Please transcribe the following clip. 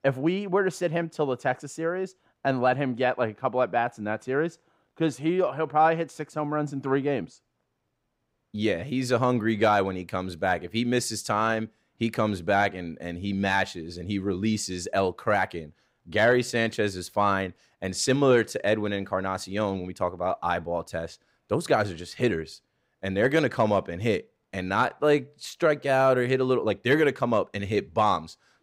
if we were to sit him till the texas series and let him get like a couple at bats in that series because he'll, he'll probably hit six home runs in three games yeah he's a hungry guy when he comes back if he misses time he comes back and, and he matches and he releases el kraken gary sanchez is fine and similar to edwin and when we talk about eyeball tests those guys are just hitters and they're going to come up and hit and not like strike out or hit a little. Like they're gonna come up and hit bombs.